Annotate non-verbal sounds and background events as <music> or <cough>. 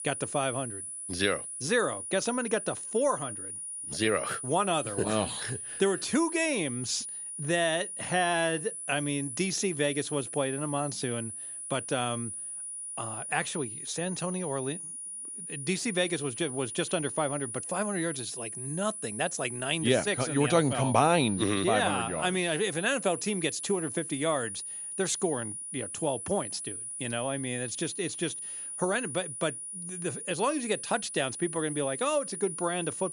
Got To 500, zero. zero. Guess I'm gonna get to 400, zero. One other, wow. <laughs> no. There were two games that had, I mean, DC Vegas was played in a monsoon, but um, uh, actually, San Antonio or DC Vegas was just, was just under 500, but 500 yards is like nothing that's like 96. Yeah, you were talking NFL. combined, mm-hmm. yeah. Yards. I mean, if an NFL team gets 250 yards, they're scoring you know 12 points, dude. You know, I mean, it's just it's just horrendous but but the, as long as you get touchdowns people are going to be like oh it's a good brand of